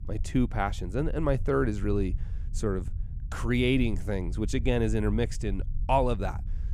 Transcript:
my two passions. And and my third is really sort of creating things which again is intermixed in all of that